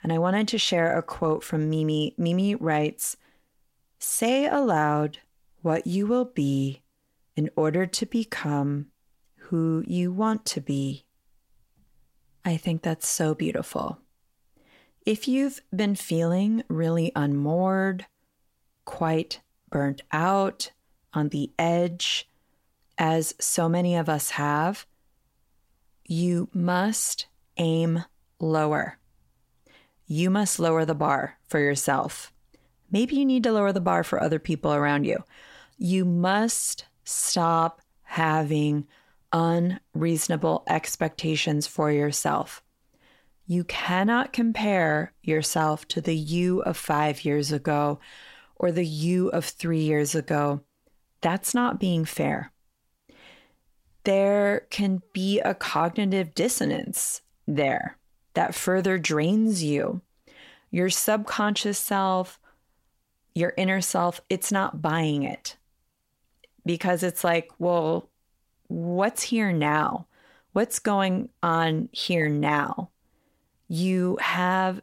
And I wanted to share a quote from Mimi. Mimi writes, Say aloud what you will be in order to become who you want to be. I think that's so beautiful. If you've been feeling really unmoored, quite burnt out, on the edge, as so many of us have, you must aim lower. You must lower the bar for yourself. Maybe you need to lower the bar for other people around you. You must stop having unreasonable expectations for yourself. You cannot compare yourself to the you of five years ago or the you of three years ago. That's not being fair. There can be a cognitive dissonance there that further drains you. Your subconscious self. Your inner self, it's not buying it because it's like, well, what's here now? What's going on here now? You have